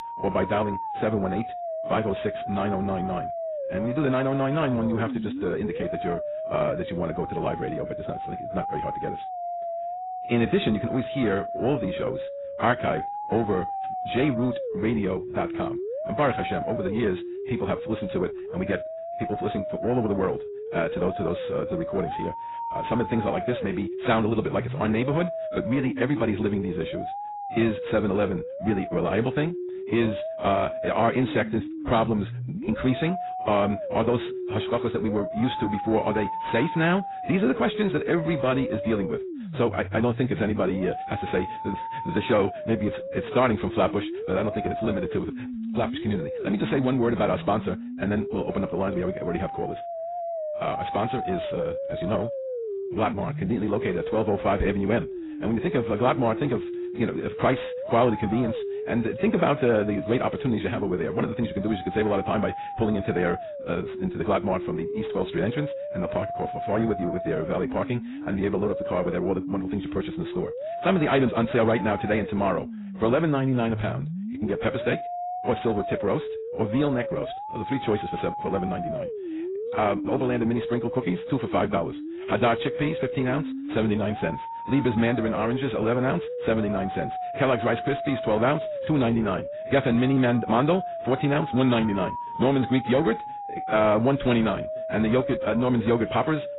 or by dialing 718- 506 9099. And when you do the 9099, one you have to just uh, indicate that, you're, uh, that you want to go to the live radio, but it's not, it's not very hard to get us. In addition, you can always hear all of these shows archived over jrootradio.com and Baruch Hashem. Over the years, people have listened to it, and we get people listening from all over the world. Uh, to those, to those uh, to the recordings here. Uh, some of the things are like this maybe sound a little bit like it's our neighborhood, but really everybody's living these issues. Is Seven Eleven really a reliable thing? Is our uh, insect problems n- increasing? Um, are those hashkachas that we were used to before, are they safe now? These are the questions that everybody is dealing with. So, I, I don't think it's anybody uh, has to say that the show, maybe it's it's starting from Flatbush, but I don't think it's limited to Flatbush community. Let me just say one word about our sponsor, and then we'll open up the lines. We already have callers. Uh, our sponsor is, uh, as you know, Glotmar, conveniently located at 1205 Avenue M. And when you think of uh, Glotmar, think of you know, price, quality, convenience, and think about uh, the great opportunities you have over there. One of the things you can do is you can save a lot of time by pulling into their uh, into the Gladmart from the East 12th Street entrance, and they'll park the car for you with you with their valet parking, and be able to load up the car with all the wonderful things you purchase in the store. Some of the items on sale right now, today and tomorrow, for 11.99 a pound, you can get pepper steak or silver tip roast. Or veal neck roast. Those are three choices for seven, for eleven ninety nine. The Oberlander mini sprinkle cookies, two for five dollars. Hadar chickpeas, fifteen ounce, seventy nine cents. Lieber's mandarin oranges, eleven ounce, seventy nine cents. Kellogg's Rice Krispies, twelve ounce, two ninety nine. Geffen mini mandel, fourteen ounce, one ninety nine. Norman's Greek yogurt, uh, one twenty nine. And the yogurt, uh, Norman's yogurt poppers,